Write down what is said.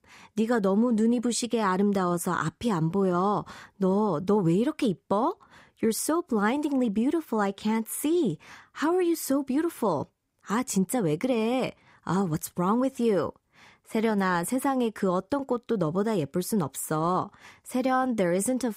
Diga 너무 눈이 부시게 아름다워서 앞이 안 보여. 너, 너왜 이렇게 이뻐? You're so blindingly beautiful I can't see. How are you so beautiful? Ah, 진짜 왜 그래? Ah, oh, what's wrong with you? 세련아, 세상에 그 어떤 꽃도 너보다 예쁠 순 없어. 세련, there isn't a